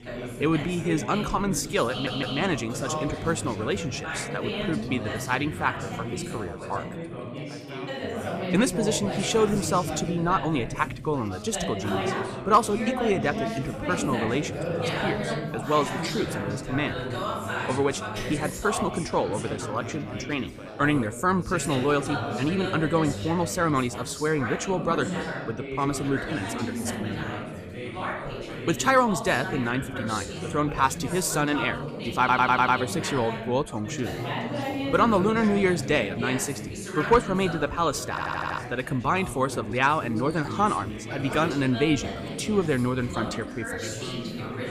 it would be his uncommon skill at managing such interpersonal relationships that would prove to be the deciding factor for his career arc. In this position, he showed himself to be not only a tactical and logistical genius, but also equally adept at interpersonal relations with his peers, as well as the troops under his command, over which he had personal control over their selection and training. Earning their firm personal loyalty, and even undergoing formal ceremonies of swearing ritual brotherhood with the promising lieutenants under his command. With Chai Rong's death in 959, the throne passed to his son and heir, the five or six-year-old Guo Tong But on the Lunar New Year's Day of 960, reports were made to the palace staff that a combined force of Liao and Northern Han armies had begun an invasion of two of their northern frontier prefectures.